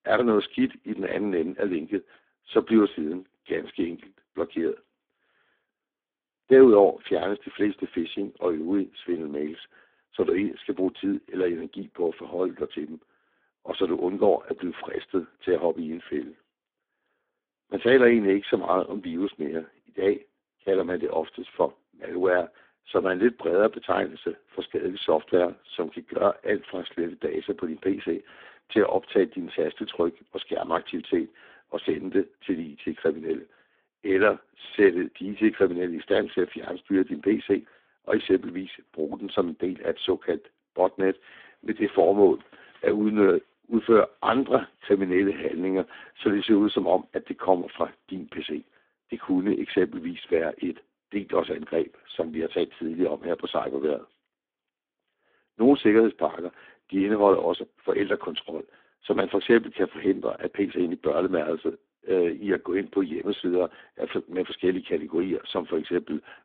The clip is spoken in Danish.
Er der noget skidt i den anden ende af linket, så bliver siden ganske enkelt blokeret. Derudover fjernes de fleste phishing og øvrige svindelmails så du ikke skal bruge tid eller energi på at forholde dig til dem, og så du undgår at blive fristet til at hoppe i en fælde. Man taler egentlig ikke så meget om virus mere. I dag kalder man det oftest for malware, som er en lidt bredere betegnelse for skadelig software, som kan gøre alt fra at slette data på din pc til at optage din tastetryk og skærmaktivitet og sende det til de IT-kriminelle, eller sætte de IT-kriminelle i stand til at fjernstyre din pc og eksempelvis bruge den som en del af et såkaldt botnet med det formål at udføre andre kriminelle handlinger, så det ser ud som om, at det kommer fra din PC. Det kunne eksempelvis være et DDoS-angreb, som vi har talt tidligere om her på Cyberværet. Nogle sikkerhedspakker de indeholder også forældrekontrol, så man fx for kan forhindre, at PC'en i børnemærelset i at gå ind på hjemmesider med forskellige kategorier, som for eksempel